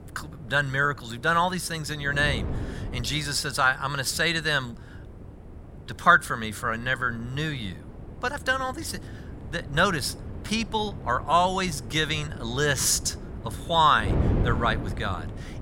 done miracles. We've done all these things in your name. And Jesus says, I, I'm going to say to them, Depart from me, for I never knew you. But I've done all these things. Notice, people are always giving a list of why they're right with God.